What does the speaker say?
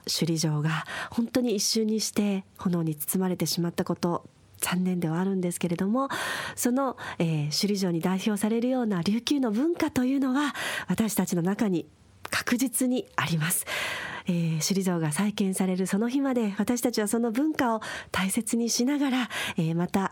首里城が本当に一瞬にして炎に包まれてしまったこと残念ではあるんですけれどもその、えー、首里城に代表されるような琉球の文化というのは私たちの中に確実にあります。えー、首里城が再建されるその日まで私たちはその文化を大切にしながら、えー、また